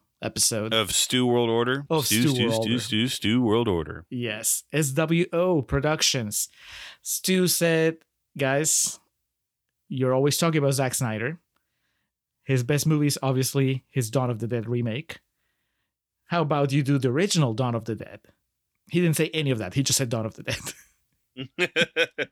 Episode of Stew World Order. Oh, Stew Stew Stew Stew World Order. Yes, S W O Productions. Stew said, "Guys, you're always talking about Zack Snyder. His best movie obviously his Dawn of the Dead remake. How about you do the original Dawn of the Dead? He didn't say any of that. He just said Dawn of the Dead.